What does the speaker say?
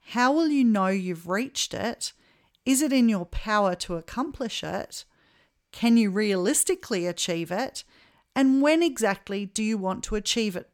How will you know you've reached it? Is it in your power to accomplish it? Can you realistically achieve it? And when exactly do you want to achieve it